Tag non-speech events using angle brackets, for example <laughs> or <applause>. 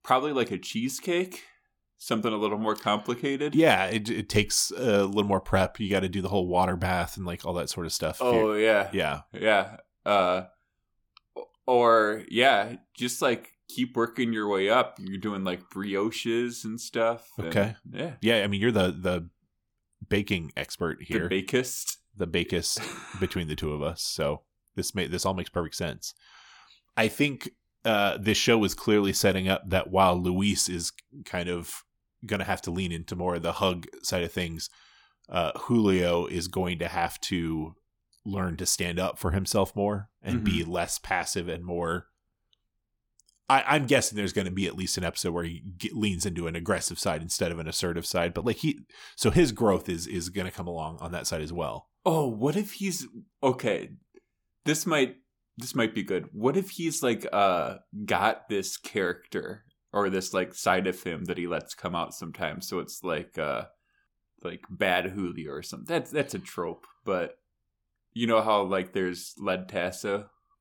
probably like a cheesecake something a little more complicated yeah it, it takes a little more prep you got to do the whole water bath and like all that sort of stuff oh yeah yeah yeah uh or yeah just like Keep working your way up, you're doing like brioches and stuff. And okay. Yeah. Yeah, I mean you're the the baking expert here. The bakist. The bakist <laughs> between the two of us. So this may, this all makes perfect sense. I think uh this show is clearly setting up that while Luis is kind of gonna have to lean into more of the hug side of things, uh Julio is going to have to learn to stand up for himself more and mm-hmm. be less passive and more I, I'm guessing there's going to be at least an episode where he get, leans into an aggressive side instead of an assertive side. But like he, so his growth is is going to come along on that side as well. Oh, what if he's okay? This might this might be good. What if he's like uh got this character or this like side of him that he lets come out sometimes? So it's like uh like bad Julio or something. That's that's a trope, but you know how like there's Led Tassa? Uh